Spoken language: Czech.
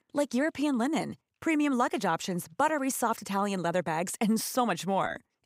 like European linen, premium luggage options, buttery soft Italian leather bags, and so much more.